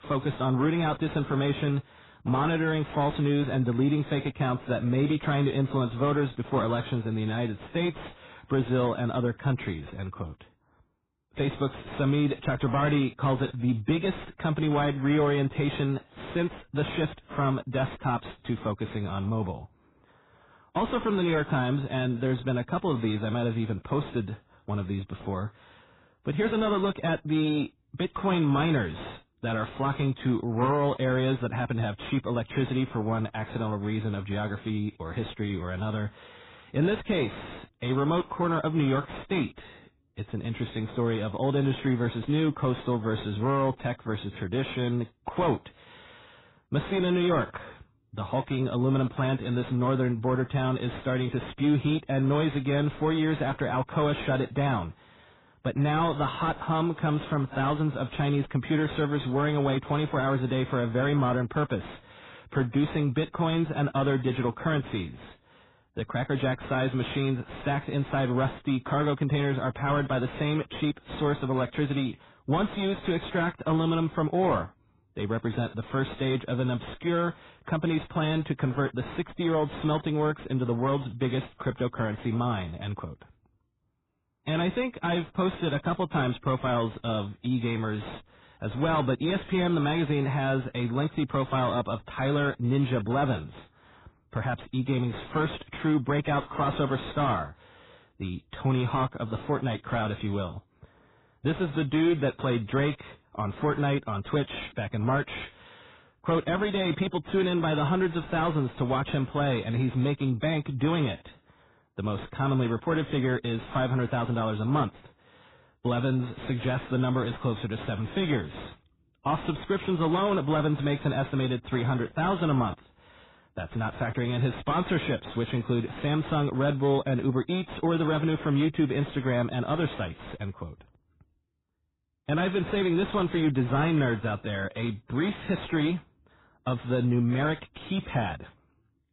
focused on rooting out disinformation monitoring false news and deleting fake accounts that may be trying to influence voters before elections in the united states brazil and other countries end quote facebook's samid chakrabarti calls it the biggest company-wide reorientation since the shift from desktops to focusing on mobile also from the new york times and there's been a couple of these i might have even posted one of these before but here's another look at the Bitcoin miners that are flocking to rural areas that happen to have cheap electricity for one accidental reason of geography or history or another. In this case, a remote corner of New York State. It's an interesting story of old industry versus new, coastal versus rural, tech versus tradition. Quote Messina, New York, the hulking aluminum plant in this northern border town is starting to spew heat and noise again four years after Alcoa shut it down. But now the hot hum comes from thousands of Chinese computer servers whirring away 24 hours a day for a very modern purpose, producing bitcoins and other digital currencies. The Crackerjack-sized machines stacked inside rusty cargo containers are powered by the same cheap source of electricity once used to extract aluminum from ore. They represent the first stage of an obscure company's plan to convert the 60-year-old smelting works into the world's biggest cryptocurrency mine, end quote. And I think I've posted a couple times profiles of e-gamers as well, but ESPN The magazine has a lengthy profile up of Tyler Ninja Blevins, perhaps e-gaming's first true breakout crossover star, the Tony Hawk of the Fortnite crowd, if you will. This is the dude that played Drake on Fortnite on Twitch back in March. Quote: Every day people tune in by the hundreds of thousands to watch him play, and he's making bank doing it. The most commonly reported figure is $500,000 a month. Blevins suggests the number is closer to seven figures. Off subscriptions alone, Blevins makes an estimated $300,000 a month. That's not factoring in his sponsorships, which include Samsung, Red Bull, and Uber Eats, or the revenue from YouTube, Instagram, and other sites, end quote. And I've been saving this one for you design nerds out there. A brief history of the numeric keypad.